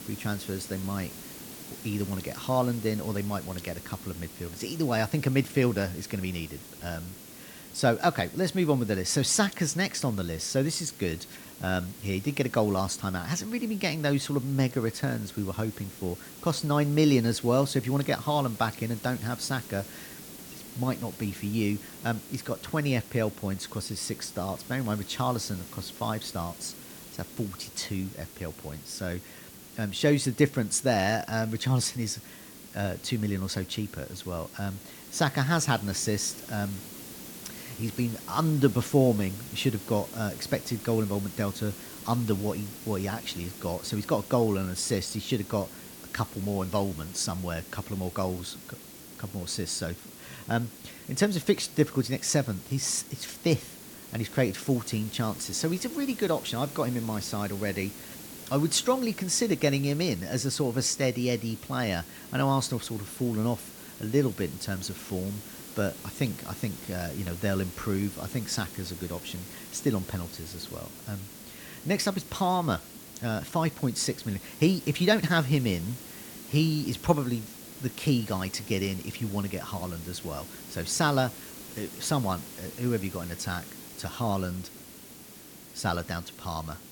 free transfers. They might either want to get Haaland in or they might want to get a couple of midfielders. Either way, I think a midfielder is going to be needed. Um, so, OK, let's move on with the list. So Saka's next on the list. So this is good. Um, yeah, he did get a goal last time out. Hasn't really been getting those sort of mega returns we were hoping for. Cost nine million as well. So if you want to get Haaland back in and don't have Saka, might not be for you. Um, he's got 20 FPL points across his six starts. Bear in mind Richarlison across five starts has had 42 FPL points. So um shows the difference there. Um, Richarlison is uh, 2 million or so cheaper as well. Um, Saka has had an assist. Um, he's been underperforming. He should have got uh, expected goal involvement delta under what he, what he actually has got. So he's got a goal and an assist. He should have got a couple more involvements somewhere, a couple of more goals. A couple more assists so. Far. Um, in terms of fixture difficulty, next seventh, he's, he's fifth, and he's created fourteen chances. So he's a really good option. I've got him in my side already. I would strongly consider getting him in as a sort of a steady Eddie player. I know Arsenal have sort of fallen off a little bit in terms of form, but I think I think uh, you know they'll improve. I think Saka's a good option. Still on penalties as well. Um, next up is Palmer, uh, five point six million. He, if you don't have him in, he is probably. The key guy to get in if you want to get Haaland as well. So Salah, someone, whoever you got in attack to Haaland, Salah down to Palmer.